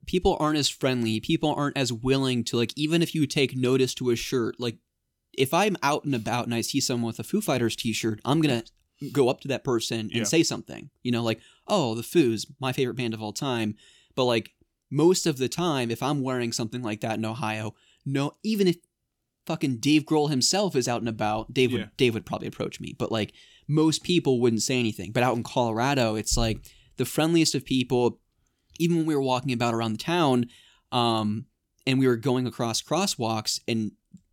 People aren't as friendly. People aren't as willing to, like, even if you take notice to a shirt. Like, if I'm out and about and I see someone with a Foo Fighters t shirt, I'm going to go up to that person and yeah. say something, you know, like, oh, the Foo's my favorite band of all time. But, like, most of the time, if I'm wearing something like that in Ohio, no, even if fucking Dave Grohl himself is out and about, Dave would, yeah. Dave would probably approach me. But, like, most people wouldn't say anything. But out in Colorado, it's like the friendliest of people, even when we were walking about around the town, um, and we were going across crosswalks and